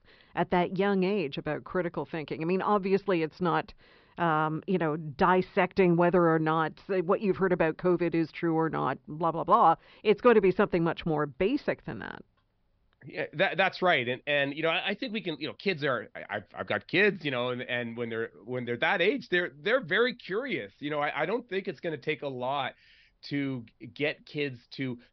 at that young age about critical thinking? I mean, obviously, it's not. Um, you know, dissecting whether or not say, what you've heard about COVID is true or not, blah blah blah. It's going to be something much more basic than that. Yeah, that, that's right. And and you know, I think we can. You know, kids are. I've I've got kids. You know, and and when they're when they're that age, they're they're very curious. You know, I, I don't think it's going to take a lot to get kids to